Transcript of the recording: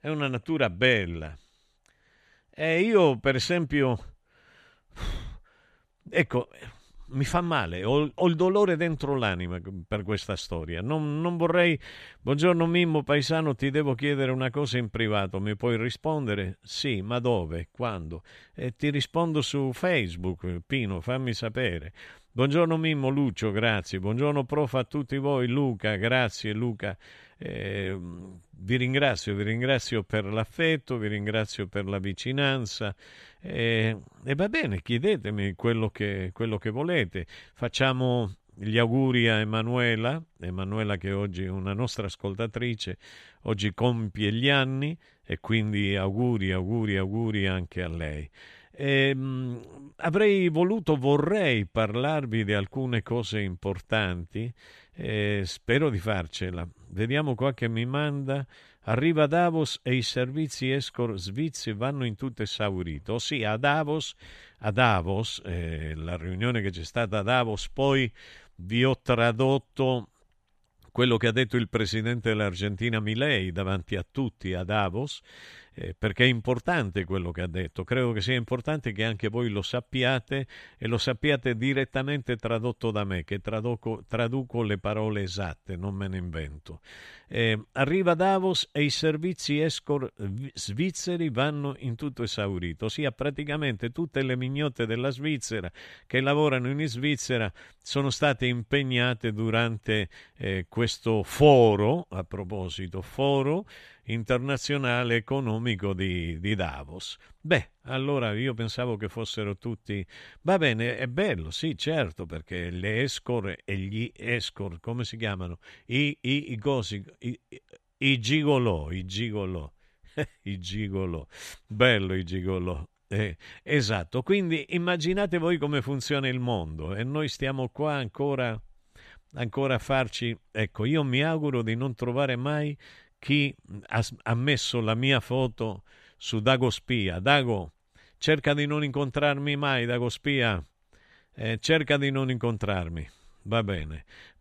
è una natura bella e io per esempio ecco mi fa male ho, ho il dolore dentro l'anima per questa storia non, non vorrei buongiorno mimmo paesano ti devo chiedere una cosa in privato mi puoi rispondere sì ma dove quando e ti rispondo su facebook pino fammi sapere Buongiorno Mimmo Lucio, grazie, buongiorno prof a tutti voi. Luca, grazie Luca. Eh, vi ringrazio, vi ringrazio per l'affetto, vi ringrazio per la vicinanza. E eh, eh va bene, chiedetemi quello che, quello che volete, facciamo gli auguri a Emanuela. Emanuela che oggi è una nostra ascoltatrice, oggi compie gli anni e quindi auguri, auguri, auguri anche a lei. E, um, avrei voluto vorrei parlarvi di alcune cose importanti eh, spero di farcela vediamo qua che mi manda arriva Davos e i servizi escor svizzeri vanno in tutto esaurito ossia sì, a Davos a Davos eh, la riunione che c'è stata a Davos poi vi ho tradotto quello che ha detto il presidente dell'Argentina Milei davanti a tutti a Davos eh, perché è importante quello che ha detto, credo che sia importante che anche voi lo sappiate e lo sappiate direttamente tradotto da me, che traduco, traduco le parole esatte, non me ne invento. Eh, arriva Davos e i servizi escor svizzeri vanno in tutto esaurito, ossia praticamente tutte le mignotte della Svizzera che lavorano in Svizzera sono state impegnate durante eh, questo foro, a proposito foro, internazionale economico di, di Davos. Beh, allora io pensavo che fossero tutti... Va bene, è bello, sì, certo, perché le escor e gli escor, come si chiamano? I I, i, cosi, i, i gigolò, i gigolò. Eh, I gigolò, bello i gigolò. Eh, esatto, quindi immaginate voi come funziona il mondo e noi stiamo qua ancora, ancora a farci... Ecco, io mi auguro di non trovare mai... Chi ha messo la mia foto su Dago Spia, Dago, cerca di non incontrarmi mai, Dago Spia, eh, cerca di non incontrarmi, va bene.